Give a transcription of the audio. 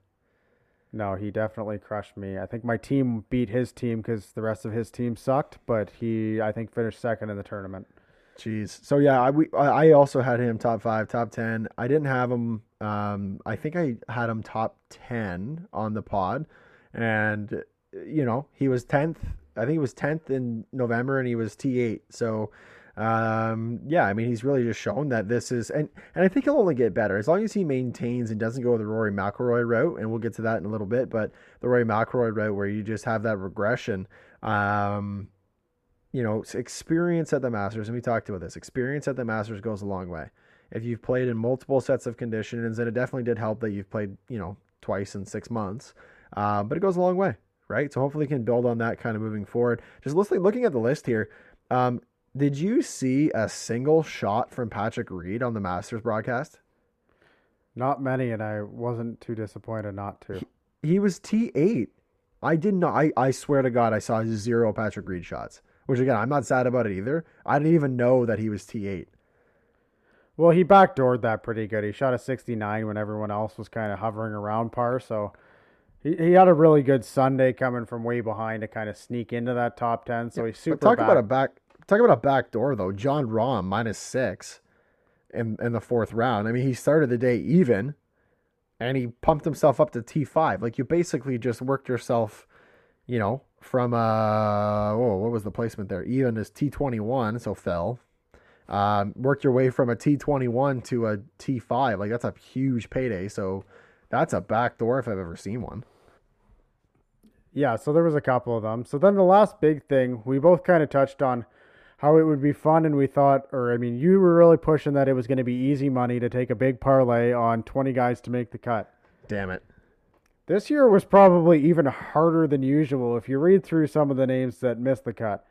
No, he definitely crushed me. I think my team beat his team because the rest of his team sucked, but he I think finished second in the tournament. Jeez, so yeah, I we, I also had him top five, top ten. I didn't have him. Um, I think I had him top ten on the pod, and you know he was tenth. I think he was tenth in November, and he was t eight. So um, yeah, I mean he's really just shown that this is, and, and I think he'll only get better as long as he maintains and doesn't go with the Rory McElroy route. And we'll get to that in a little bit, but the Rory McElroy route where you just have that regression. Um, you know, experience at the Masters, and we talked about this. Experience at the Masters goes a long way. If you've played in multiple sets of conditions, and it definitely did help that you've played, you know, twice in six months. Uh, but it goes a long way, right? So hopefully you can build on that kind of moving forward. Just listening looking at the list here. Um, did you see a single shot from Patrick Reed on the Masters broadcast? Not many, and I wasn't too disappointed not to. He, he was T eight. I did not I I swear to god, I saw zero Patrick Reed shots. Which again, I'm not sad about it either. I didn't even know that he was T eight. Well, he backdoored that pretty good. He shot a 69 when everyone else was kind of hovering around par, so he, he had a really good Sunday coming from way behind to kind of sneak into that top ten. So yeah, he super but talk back. about a back talk about a back door, though. John Rahm minus six in in the fourth round. I mean, he started the day even, and he pumped himself up to T five. Like you basically just worked yourself, you know from uh oh what was the placement there even as T21 so fell um worked your way from a T21 to a T5 like that's a huge payday so that's a backdoor if i've ever seen one yeah so there was a couple of them so then the last big thing we both kind of touched on how it would be fun and we thought or i mean you were really pushing that it was going to be easy money to take a big parlay on 20 guys to make the cut damn it this year was probably even harder than usual if you read through some of the names that missed the cut.